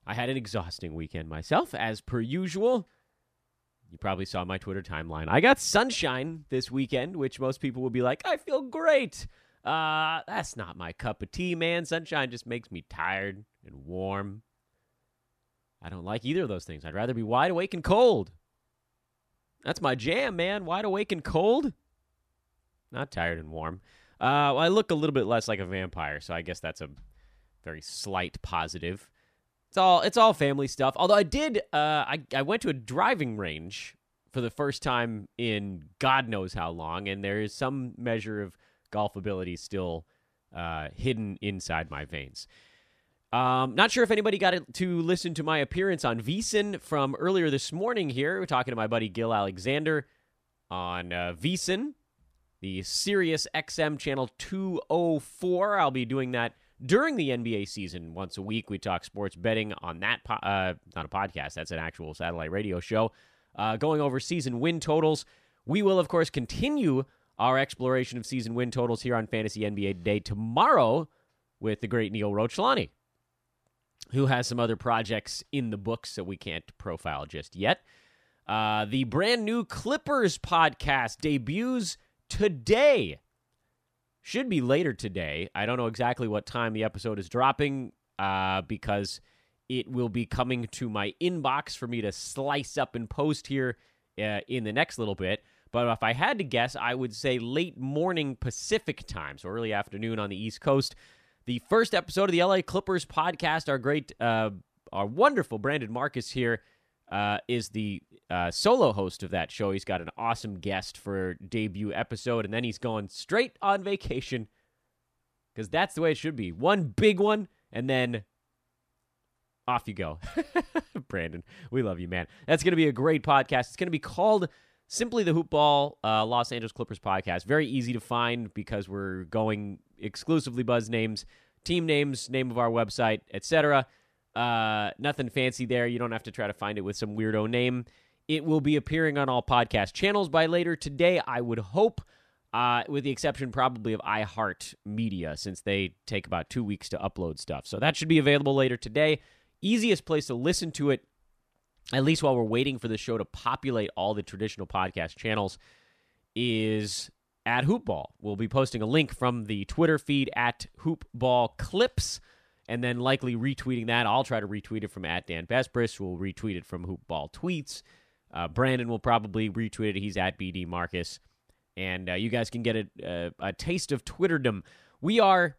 I had an exhausting weekend myself, as per usual. You probably saw my Twitter timeline. I got sunshine this weekend, which most people would be like, I feel great. Uh, that's not my cup of tea, man. Sunshine just makes me tired and warm. I don't like either of those things. I'd rather be wide awake and cold. That's my jam, man. Wide awake and cold, not tired and warm. Uh, well, I look a little bit less like a vampire, so I guess that's a very slight positive. It's all it's all family stuff. Although I did, uh, I I went to a driving range for the first time in God knows how long, and there is some measure of golf ability still uh, hidden inside my veins. Um, not sure if anybody got to listen to my appearance on Vison from earlier this morning here we're talking to my buddy Gil Alexander on uh, Vison the Sirius XM channel 204 I'll be doing that during the NBA season once a week we talk sports betting on that po- uh, Not a podcast that's an actual satellite radio show uh, going over season win totals we will of course continue our exploration of season win totals here on Fantasy NBA day tomorrow with the great Neil Rochelani. Who has some other projects in the books that we can't profile just yet? Uh, the brand new Clippers podcast debuts today. Should be later today. I don't know exactly what time the episode is dropping uh, because it will be coming to my inbox for me to slice up and post here uh, in the next little bit. But if I had to guess, I would say late morning Pacific time, so early afternoon on the East Coast. The first episode of the LA Clippers podcast, our great, uh, our wonderful Brandon Marcus here uh, is the uh, solo host of that show. He's got an awesome guest for debut episode, and then he's going straight on vacation. Because that's the way it should be. One big one, and then off you go. Brandon, we love you, man. That's gonna be a great podcast. It's gonna be called simply the Hoop hoopball uh, los angeles clippers podcast very easy to find because we're going exclusively buzz names team names name of our website etc uh, nothing fancy there you don't have to try to find it with some weirdo name it will be appearing on all podcast channels by later today i would hope uh, with the exception probably of iheartmedia since they take about two weeks to upload stuff so that should be available later today easiest place to listen to it at least while we're waiting for the show to populate all the traditional podcast channels, is at hoopball. We'll be posting a link from the Twitter feed at hoopball clips, and then likely retweeting that. I'll try to retweet it from at Dan Bespris. We'll retweet it from hoopball tweets. Uh, Brandon will probably retweet it. He's at BD Marcus, and uh, you guys can get a, a, a taste of Twitterdom. We are.